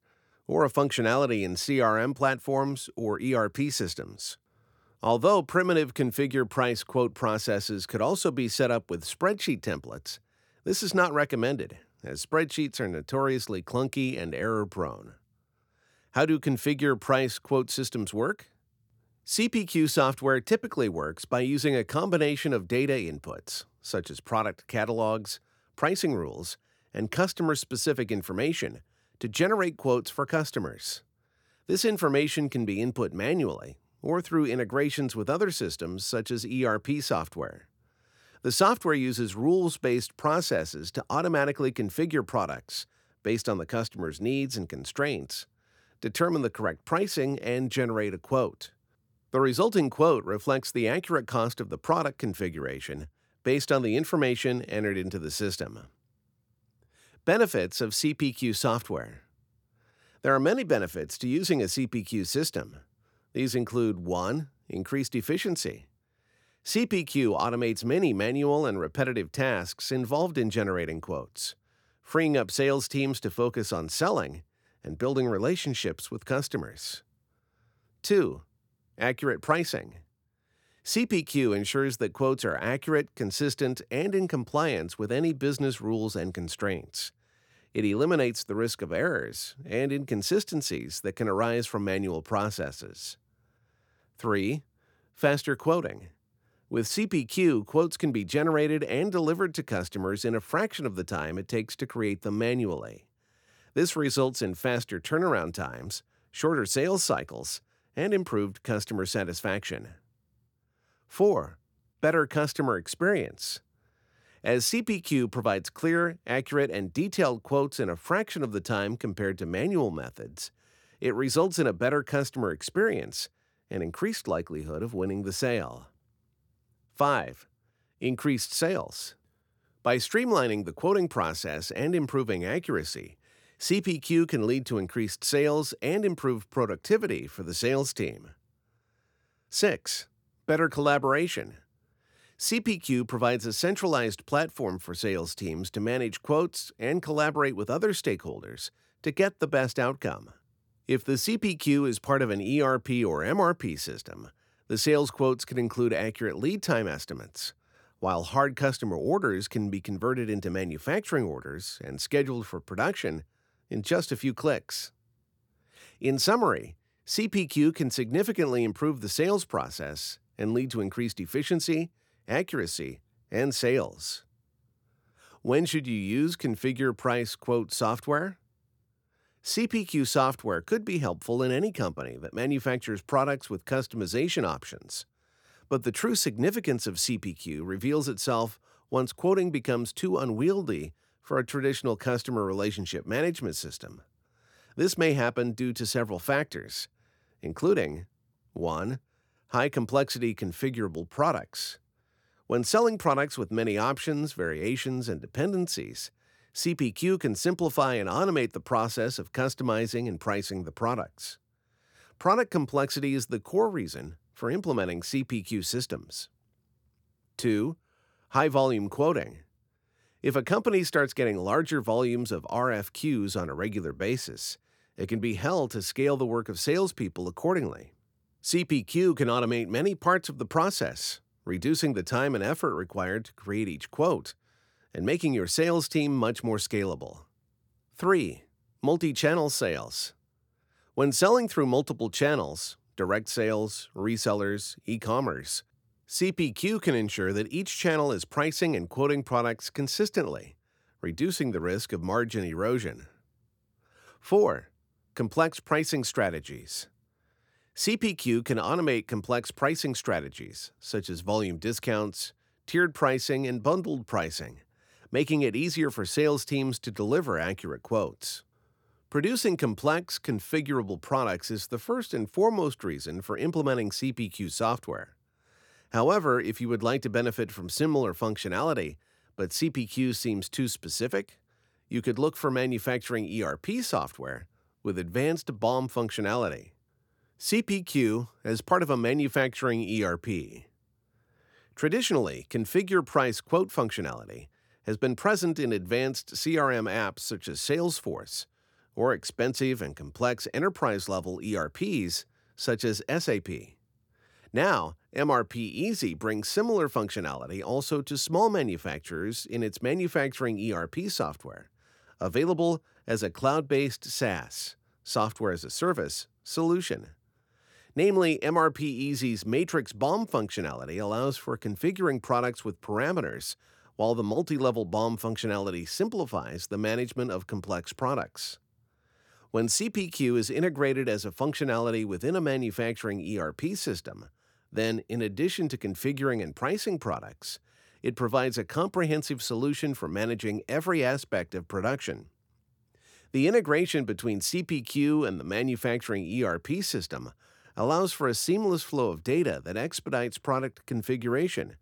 or a functionality in CRM platforms or ERP systems. Although primitive configure price quote processes could also be set up with spreadsheet templates, this is not recommended as spreadsheets are notoriously clunky and error prone. How do configure price quote systems work? CPQ software typically works by using a combination of data inputs, such as product catalogs, pricing rules, and customer specific information, to generate quotes for customers. This information can be input manually or through integrations with other systems, such as ERP software. The software uses rules based processes to automatically configure products based on the customer's needs and constraints, determine the correct pricing, and generate a quote. The resulting quote reflects the accurate cost of the product configuration based on the information entered into the system. Benefits of CPQ software. There are many benefits to using a CPQ system. These include 1. Increased efficiency. CPQ automates many manual and repetitive tasks involved in generating quotes, freeing up sales teams to focus on selling and building relationships with customers. 2. Accurate pricing. CPQ ensures that quotes are accurate, consistent, and in compliance with any business rules and constraints. It eliminates the risk of errors and inconsistencies that can arise from manual processes. 3. Faster quoting. With CPQ, quotes can be generated and delivered to customers in a fraction of the time it takes to create them manually. This results in faster turnaround times, shorter sales cycles, and improved customer satisfaction. 4. Better customer experience. As CPQ provides clear, accurate, and detailed quotes in a fraction of the time compared to manual methods, it results in a better customer experience and increased likelihood of winning the sale. 5. Increased sales. By streamlining the quoting process and improving accuracy, CPQ can lead to increased sales and improved productivity for the sales team. 6. Better collaboration. CPQ provides a centralized platform for sales teams to manage quotes and collaborate with other stakeholders to get the best outcome. If the CPQ is part of an ERP or MRP system, the sales quotes can include accurate lead time estimates, while hard customer orders can be converted into manufacturing orders and scheduled for production. In just a few clicks. In summary, CPQ can significantly improve the sales process and lead to increased efficiency, accuracy, and sales. When should you use Configure Price Quote software? CPQ software could be helpful in any company that manufactures products with customization options, but the true significance of CPQ reveals itself once quoting becomes too unwieldy. For a traditional customer relationship management system, this may happen due to several factors, including 1. High complexity configurable products. When selling products with many options, variations, and dependencies, CPQ can simplify and automate the process of customizing and pricing the products. Product complexity is the core reason for implementing CPQ systems. 2. High volume quoting. If a company starts getting larger volumes of RFQs on a regular basis, it can be held to scale the work of salespeople accordingly. CPQ can automate many parts of the process, reducing the time and effort required to create each quote, and making your sales team much more scalable. 3. Multi channel sales. When selling through multiple channels, direct sales, resellers, e commerce, CPQ can ensure that each channel is pricing and quoting products consistently, reducing the risk of margin erosion. 4. Complex Pricing Strategies. CPQ can automate complex pricing strategies, such as volume discounts, tiered pricing, and bundled pricing, making it easier for sales teams to deliver accurate quotes. Producing complex, configurable products is the first and foremost reason for implementing CPQ software. However, if you would like to benefit from similar functionality, but CPQ seems too specific, you could look for manufacturing ERP software with advanced BOM functionality. CPQ as part of a manufacturing ERP. Traditionally, configure price quote functionality has been present in advanced CRM apps such as Salesforce or expensive and complex enterprise level ERPs such as SAP. Now, MRP Easy brings similar functionality also to small manufacturers in its manufacturing ERP software, available as a cloud-based SaaS, software as a service solution. Namely, MRP Easy's matrix BOM functionality allows for configuring products with parameters, while the multi-level BOM functionality simplifies the management of complex products. When CPQ is integrated as a functionality within a manufacturing ERP system, then, in addition to configuring and pricing products, it provides a comprehensive solution for managing every aspect of production. The integration between CPQ and the manufacturing ERP system allows for a seamless flow of data that expedites product configuration,